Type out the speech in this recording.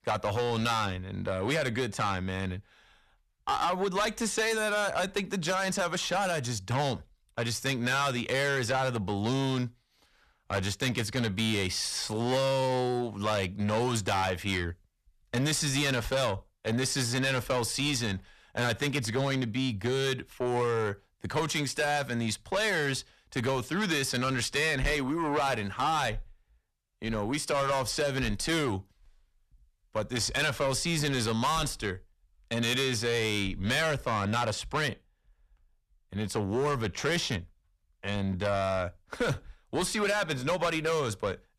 got the whole nine and uh, we had a good time man and i, I would like to say that I-, I think the giants have a shot i just don't i just think now the air is out of the balloon i just think it's going to be a slow like nosedive here and this is the nfl and this is an nfl season and i think it's going to be good for the coaching staff and these players to go through this and understand hey we were riding high you know we started off seven and two but this nfl season is a monster and it is a marathon not a sprint and it's a war of attrition and uh We'll see what happens. Nobody knows. But